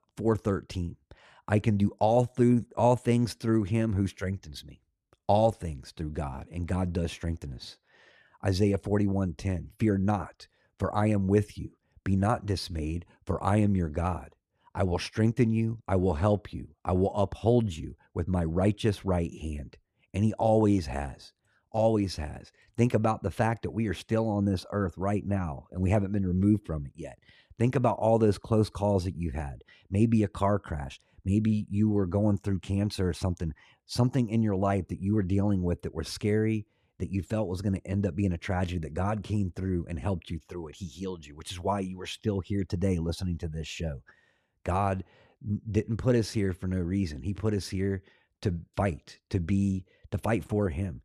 413, I can do all through all things through him who strengthens me. All things through God. And God does strengthen us. Isaiah 41, 10, fear not, for I am with you. Be not dismayed, for I am your God. I will strengthen you. I will help you. I will uphold you with my righteous right hand. And he always has, always has. Think about the fact that we are still on this earth right now and we haven't been removed from it yet. Think about all those close calls that you had maybe a car crash. Maybe you were going through cancer or something, something in your life that you were dealing with that was scary that you felt was going to end up being a tragedy that God came through and helped you through it. He healed you, which is why you are still here today listening to this show god didn't put us here for no reason he put us here to fight to be to fight for him